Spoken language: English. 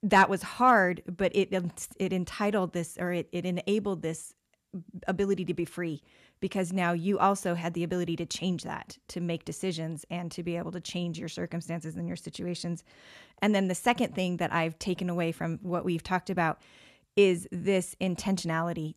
that was hard, but it, it entitled this or it, it enabled this ability to be free. Because now you also had the ability to change that, to make decisions and to be able to change your circumstances and your situations. And then the second thing that I've taken away from what we've talked about is this intentionality